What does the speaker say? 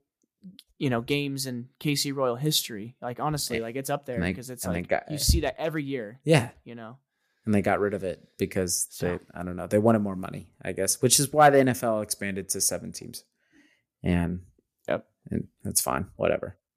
you know, games in KC Royal history. Like honestly, yeah. like it's up there because it's like got, you see that every year. Yeah, you know. And they got rid of it because so. they, I don't know, they wanted more money, I guess. Which is why the NFL expanded to seven teams. And yep, and that's fine. Whatever.